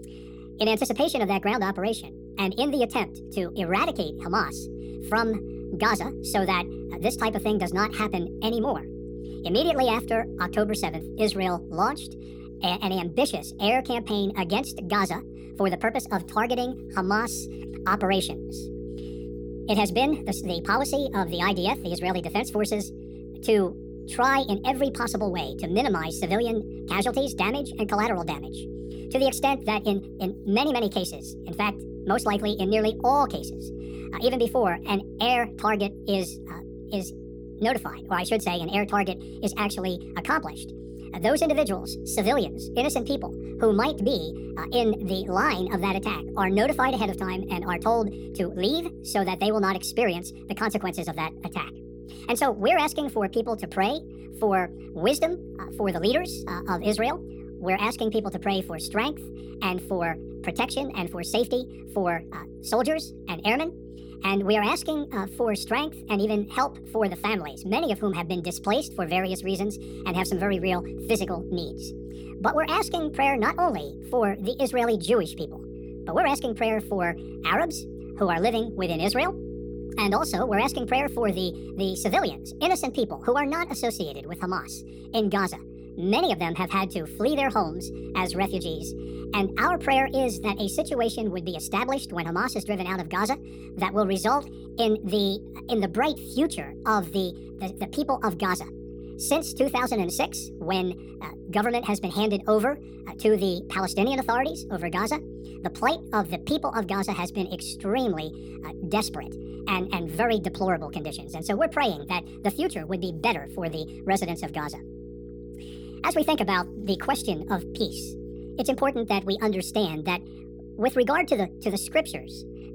In anticipation of that ground operation, and in the attempt to eradicate Hamas from Gaza so that uh, this type of thing does not happen anymore, immediately after October 7th, Israel launched a- an ambitious air campaign against Gaza. For the purpose of targeting Hamas operations, it has been the, the policy of the IDF, the Israeli Defense Forces, to try in every possible way to minimize civilian casualties, damage, and collateral damage to the extent that, in, in many, many cases, in fact, most likely in nearly all cases. Uh, even before an air target is, uh, is notified, or I should say, an air target is actually accomplished, uh, those individuals, civilians, innocent people who might be uh, in the line of that attack are notified ahead of time and are told to leave so that they will not experience the consequences of that attack. And so we're asking for people to pray for wisdom uh, for the leaders uh, of Israel. We're asking people to pray for strength and for protection and for safety for uh, soldiers and airmen. And we are asking uh, for strength and even help for the families, many of whom have been displaced for various reasons and have some very real physical needs. But we're asking prayer not only for the Israeli Jewish people, but we're asking prayer for Arabs who are living within Israel. And also, we're asking prayer for the the civilians innocent people who are not associated with hamas in gaza many of them have had to flee their homes as refugees and our prayer is that a situation would be established when hamas is driven out of gaza that will result in the in the bright future of the the, the people of gaza since 2006 when uh, government has been handed over uh, to the Palestinian authorities over Gaza, the plight of the people of Gaza has been extremely uh, desperate and, and very deplorable conditions. And so we're praying that the future would be better for the residents of Gaza. As we think about the question of peace, it's important that we understand that with regard to the, to the scriptures